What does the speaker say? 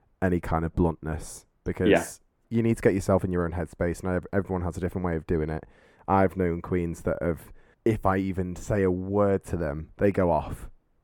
any kind of bluntness because yeah. you need to get yourself in your own headspace, and I have, everyone has a different way of doing it. I've known queens that have, if I even say a word to them, they go off,